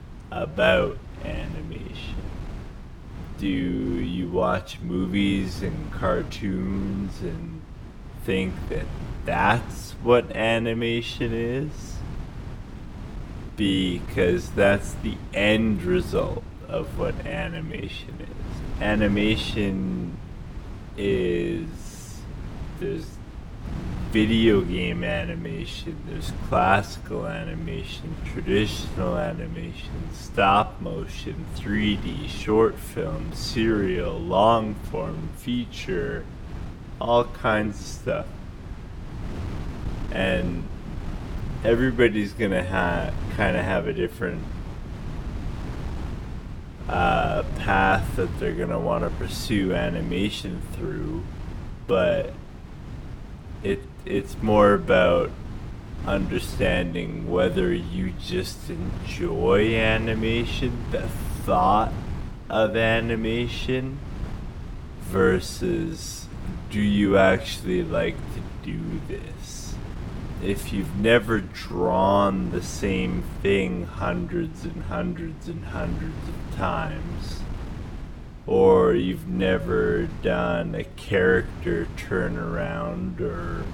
about animation? Do you watch movies and cartoons and think that that's what animation is? Because that's the end result of what animation is. Animation is there's video game animation, there's classical animation, traditional animation, stop motion, 3D, short film, serial, long form, feature, all kinds of stuff. And everybody's going to ha- kind of have a different. Uh, path that they're going to want to pursue animation through but it it's more about understanding whether you just enjoy animation the thought of animation versus do you actually like to do this if you've never drawn the same thing hundreds and hundreds and hundreds of times or you've never done a character turnaround or